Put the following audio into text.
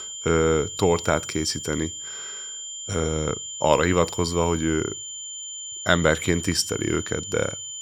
ö, tortát készíteni, ö, arra hivatkozva, hogy ő emberként tiszteli őket, de